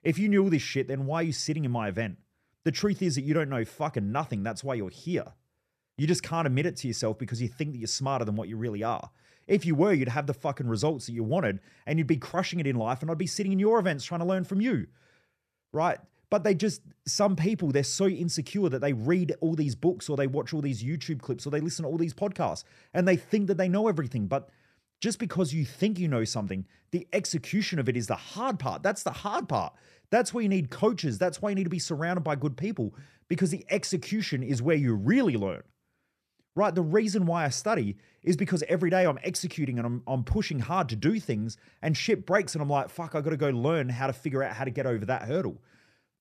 if you knew all this shit then why are you sitting in my event the truth is that you don't know fucking nothing that's why you're here you just can't admit it to yourself because you think that you're smarter than what you really are. If you were, you'd have the fucking results that you wanted and you'd be crushing it in life and I'd be sitting in your events trying to learn from you. Right? But they just some people, they're so insecure that they read all these books or they watch all these YouTube clips or they listen to all these podcasts and they think that they know everything. But just because you think you know something, the execution of it is the hard part. That's the hard part. That's where you need coaches. That's why you need to be surrounded by good people, because the execution is where you really learn. Right. The reason why I study is because every day I'm executing and I'm, I'm pushing hard to do things and shit breaks. And I'm like, fuck, I got to go learn how to figure out how to get over that hurdle.